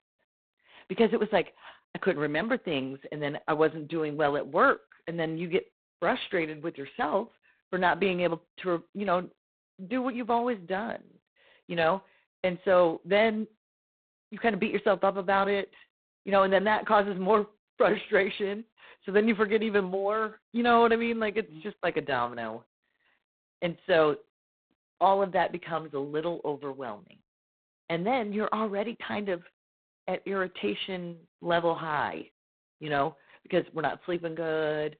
Because it was like, I couldn't remember things. And then I wasn't doing well at work. And then you get frustrated with yourself for not being able to, you know, do what you've always done. You know, and so then you kind of beat yourself up about it, you know, and then that causes more frustration. So then you forget even more. You know what I mean? Like it's just like a domino. And so all of that becomes a little overwhelming. And then you're already kind of at irritation level high, you know, because we're not sleeping good.